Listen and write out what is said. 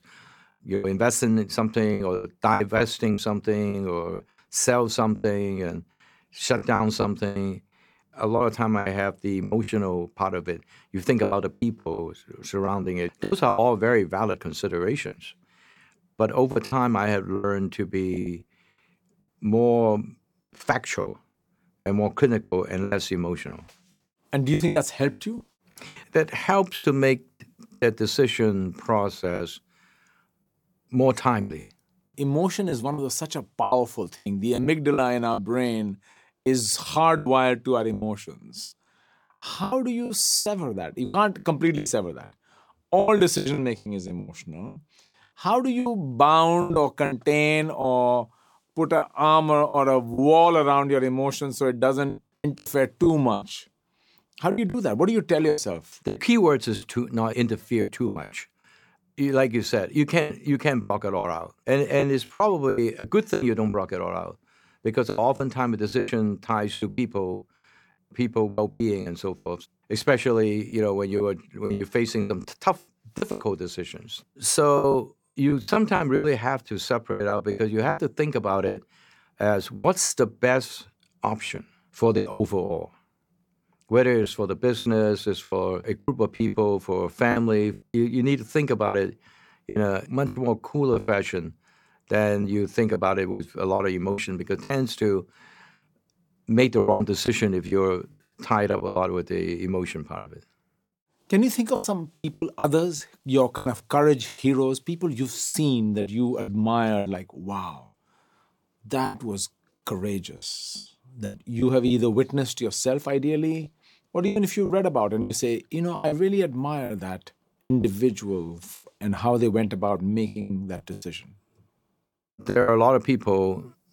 you know, investing in something or divesting something or sell something and shut down something. a lot of time i have the emotional part of it. you think about the people surrounding it. those are all very valid considerations. but over time i have learned to be more factual and more clinical and less emotional. and do you think that's helped you? that helps to make that decision process more timely. emotion is one of the such a powerful thing. the amygdala in our brain, is hardwired to our emotions. How do you sever that? You can't completely sever that. All decision making is emotional. How do you bound or contain or put an armor or a wall around your emotions so it doesn't interfere too much? How do you do that? What do you tell yourself? The key words is to not interfere too much. Like you said, you can't you can block it all out. and And it's probably a good thing you don't block it all out. Because oftentimes a decision ties to people, people well-being and so forth, especially you know, when, you are, when you're facing some t- tough, difficult decisions. So you sometimes really have to separate it out because you have to think about it as what's the best option for the overall, whether it's for the business, it's for a group of people, for a family. You, you need to think about it in a much more cooler fashion then you think about it with a lot of emotion because it tends to make the wrong decision if you're tied up a lot with the emotion part of it. can you think of some people, others, your kind of courage heroes, people you've seen that you admire, like, wow, that was courageous? that you have either witnessed yourself, ideally, or even if you read about it and you say, you know, i really admire that individual and how they went about making that decision. There are a lot of people